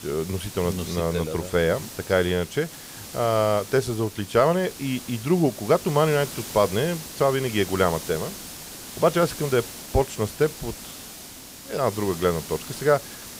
носител на, на трофея, да. така или иначе, а, те са за отличаване. И, и друго, когато Манинайт отпадне, това винаги е голяма тема, обаче аз искам да я почна с теб от една друга гледна точка. Сега